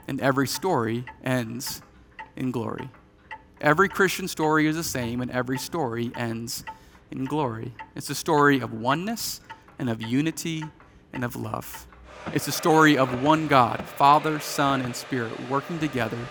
and every story ends in glory. Every Christian story is the same, and every story ends in glory. It's a story of oneness and of unity and of love it's the story of one god father son and spirit working together